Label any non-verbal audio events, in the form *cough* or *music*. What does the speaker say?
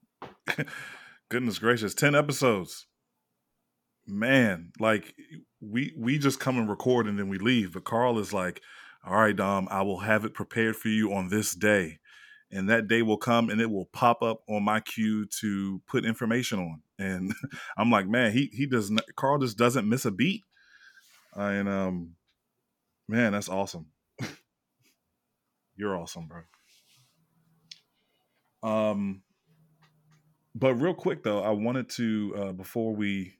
*laughs* goodness gracious 10 episodes man like we we just come and record and then we leave but carl is like all right, Dom, um, I will have it prepared for you on this day. And that day will come and it will pop up on my queue to put information on. And I'm like, man, he he does not Carl just doesn't miss a beat. And um man, that's awesome. *laughs* You're awesome, bro. Um but real quick though, I wanted to uh before we